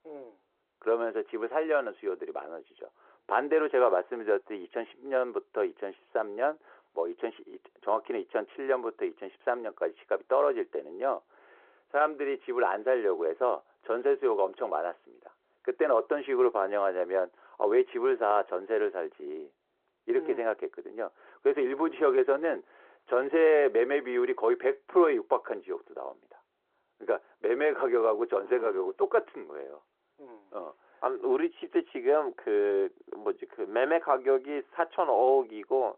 그러면서 집을 살려는 수요들이 많아지죠 반대로 제가 말씀드렸듯이 (2010년부터) (2013년) 뭐 (2000) 정확히는 (2007년부터) (2013년까지) 집값이 떨어질 때는요 사람들이 집을 안 살려고 해서 전세 수요가 엄청 많았습니다. 그 때는 어떤 식으로 반영하냐면, 아왜 집을 사, 전세를 살지. 이렇게 음. 생각했거든요. 그래서 일부 지역에서는 전세 매매 비율이 거의 100%에 육박한 지역도 나옵니다. 그러니까 매매 가격하고 전세 음. 가격은 똑같은 거예요. 음. 어. 아니, 우리 집도 지금 그, 뭐지, 그 매매 가격이 4천 5억이고,